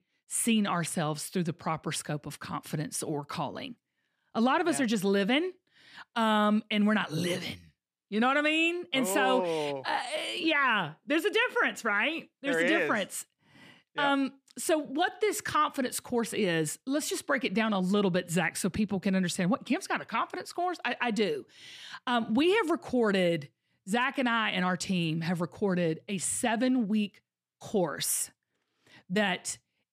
seen ourselves through the proper scope of confidence or calling a lot of us yeah. are just living um and we're not living you know what i mean and oh. so uh, yeah there's a difference right there's there a is. difference yeah. um so what this confidence course is let's just break it down a little bit zach so people can understand what kim's got a confidence course i, I do um we have recorded zach and i and our team have recorded a seven week course that